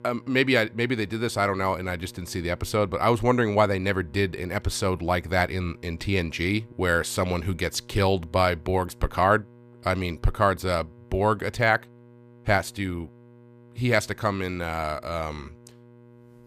maybe I, maybe they did this, I don't know, and I just didn't see the episode. But I was wondering why they never did an episode like that in in TNG, where someone who gets killed by Borgs, Picard, I mean Picard's uh, Borg attack, has to he has to come in, uh,